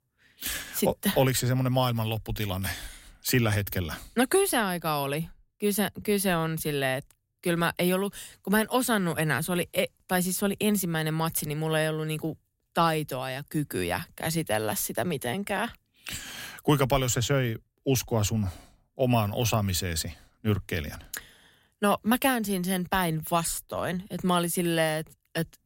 O, oliko se semmoinen maailmanlopputilanne sillä hetkellä? No kyllä se aika oli. Kyse, kyse on silleen, että kyllä mä ei ollut... Kun mä en osannut enää, se oli, tai siis se oli ensimmäinen matsi, niin mulla ei ollut niinku taitoa ja kykyjä käsitellä sitä mitenkään. Kuinka paljon se söi uskoa sun omaan osaamiseesi, nyrkkeilijän? No mä käänsin sen päin vastoin, että mä olin silleen, että, että